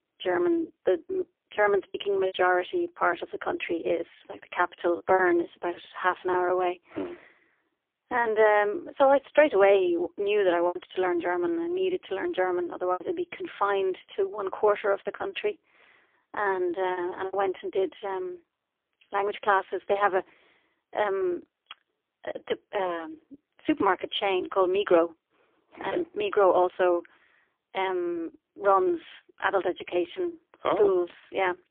German, the m- German-speaking majority part of the country is. Like the capital, Bern, is about half an hour away. Mm. And um, so I straight away w- knew that I wanted to learn German. I needed to learn German, otherwise I'd be confined to one quarter of the country. And uh, and I went and did um, language classes. They have a, um, a di- uh, supermarket chain called Migro. Okay. And Migro also um, runs adult education schools. Oh. Yeah,